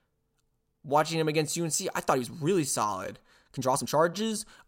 Watching him against UNC, I thought he was really solid. Can draw some charges,